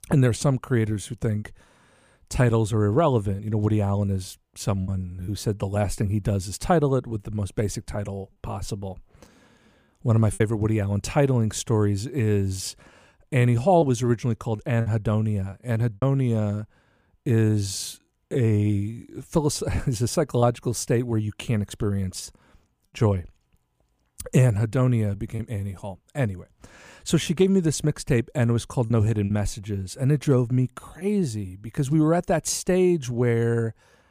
And there are some creators who think titles are irrelevant. You know, Woody Allen is someone who said the last thing he does is title it with the most basic title possible. One of my favorite Woody Allen titling stories is Annie Hall was originally called Anhedonia. Anhedonia is a is a psychological state where you can't experience joy. And Hedonia became Annie Hall. Anyway, so she gave me this mixtape and it was called No Hidden Messages. And it drove me crazy because we were at that stage where